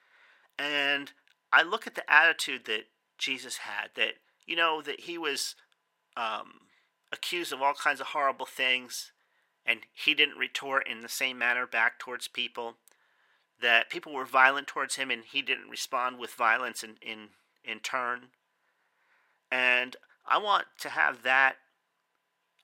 and i look at the attitude that jesus had that you know that he was um accused of all kinds of horrible things and he didn't retort in the same manner back towards people that people were violent towards him and he didn't respond with violence in, in in turn. And I want to have that